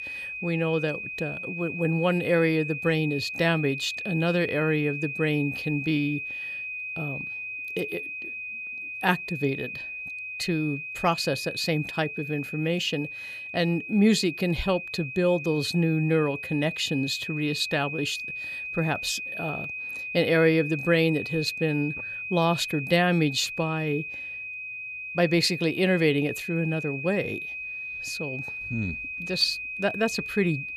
We know that uh, when one area of the brain is damaged, another area of the brain can be um, it, it activated. To process that same type of information. And music can help to build those new neural connections to reestablish perhaps uh, an area of the brain that has been lost or damaged by by basically innervating it through another way. So hmm. this, that, that's a pretty